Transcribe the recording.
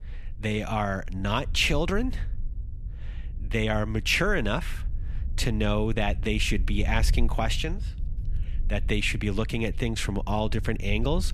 They are not children. They are mature enough to know that they should be asking questions, that they should be looking at things from all different angles,